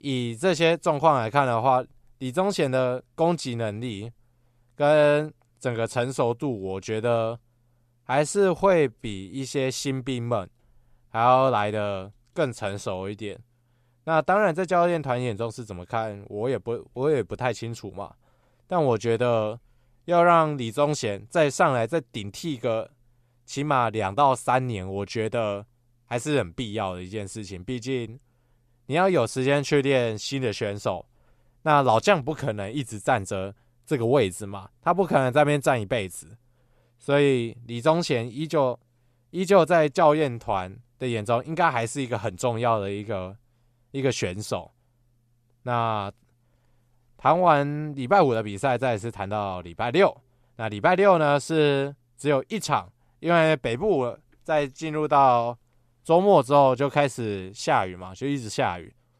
以这些状况来看的话，李宗贤的攻击能力跟整个成熟度，我觉得还是会比一些新兵们还要来的更成熟一点。那当然，在教练团眼中是怎么看，我也不我也不太清楚嘛。但我觉得。要让李宗贤再上来再顶替个，起码两到三年，我觉得还是很必要的一件事情。毕竟你要有时间去练新的选手，那老将不可能一直站着这个位置嘛，他不可能在那边站一辈子。所以李宗贤依旧依旧在教练团的眼中，应该还是一个很重要的一个一个选手。那。谈完礼拜五的比赛，再一次谈到礼拜六。那礼拜六呢是只有一场，因为北部在进入到周末之后就开始下雨嘛，就一直下雨